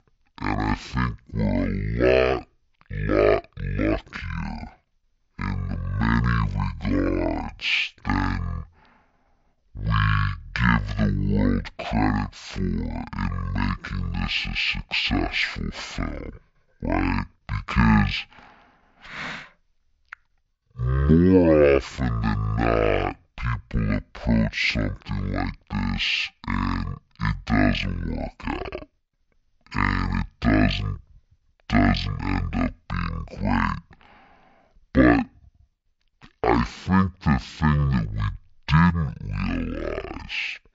and i think we're a lot lot luckier in the many regards than we give the world credit for in making this a successful film right because more often than not people approach something like this and it doesn't work out and it doesn't doesn't end up being great but i think the thing that we didn't realize